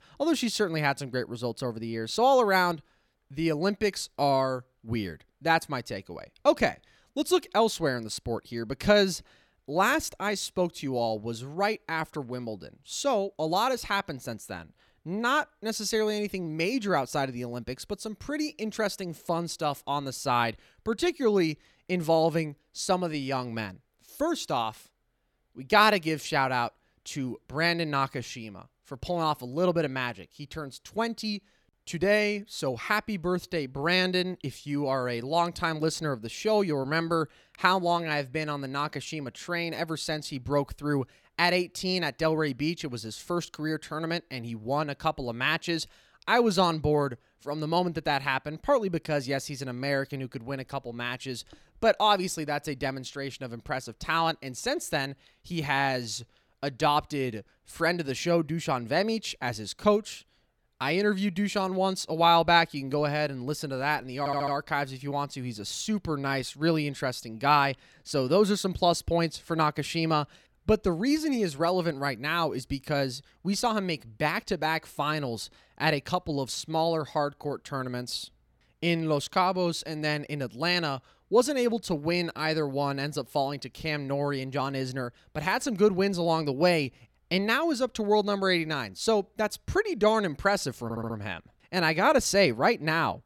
Although she's certainly had some great results over the years. So all around, the Olympics are weird. That's my takeaway. Okay, let's look elsewhere in the sport here because... Last I spoke to you all was right after Wimbledon. So, a lot has happened since then. Not necessarily anything major outside of the Olympics, but some pretty interesting fun stuff on the side, particularly involving some of the young men. First off, we got to give shout out to Brandon Nakashima for pulling off a little bit of magic. He turns 20 Today, so happy birthday, Brandon. If you are a longtime listener of the show, you'll remember how long I've been on the Nakashima train ever since he broke through at 18 at Delray Beach. It was his first career tournament and he won a couple of matches. I was on board from the moment that that happened, partly because, yes, he's an American who could win a couple matches, but obviously that's a demonstration of impressive talent. And since then, he has adopted friend of the show, Dusan Vemich, as his coach. I interviewed Dushan once a while back. You can go ahead and listen to that in the archives if you want to. He's a super nice, really interesting guy. So those are some plus points for Nakashima. But the reason he is relevant right now is because we saw him make back to back finals at a couple of smaller hardcourt tournaments in Los Cabos and then in Atlanta. Wasn't able to win either one, ends up falling to Cam Nori and John Isner, but had some good wins along the way and now is up to world number 89. So that's pretty darn impressive from him. And I got to say right now,